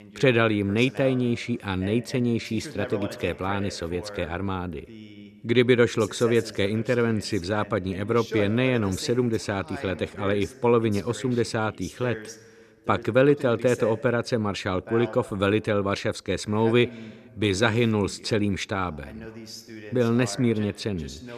Předal jim nejtajnější a nejcennější strategické plány sovětské armády. Kdyby došlo k sovětské intervenci v západní Evropě nejenom v 70. letech, ale i v polovině 80. let, pak velitel této operace, maršál Kulikov, velitel Varšavské smlouvy, by zahynul s celým štábem. Byl nesmírně cený.